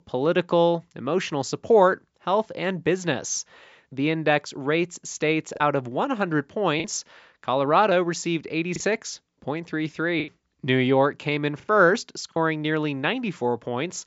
political, emotional support, health, and business. The index rates states out of 100 points. Colorado received 86.33. New York came in first, scoring nearly 94 points,